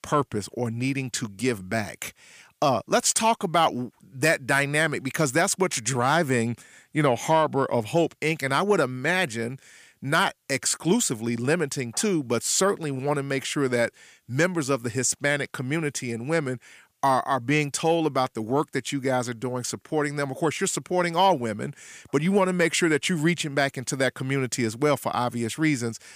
purpose or needing to give back. Uh, let's talk about that dynamic because that's what's driving, you know, Harbor of Hope Inc. And I would imagine not exclusively limiting to, but certainly want to make sure that members of the Hispanic community and women are, are being told about the work that you guys are doing, supporting them. Of course, you're supporting all women, but you want to make sure that you're reaching back into that community as well for obvious reasons.